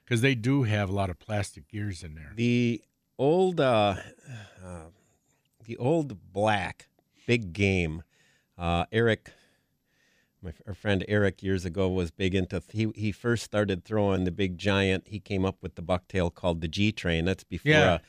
they do have a lot of plastic gears in there. The old uh. uh the old black big game uh, eric my f- our friend eric years ago was big into th- he, he first started throwing the big giant he came up with the bucktail called the g-train that's before yeah, yeah.